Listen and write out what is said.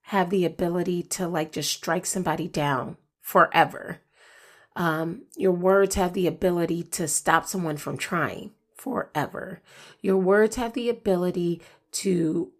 have the ability to like just strike somebody down forever um your words have the ability to stop someone from trying forever. Your words have the ability to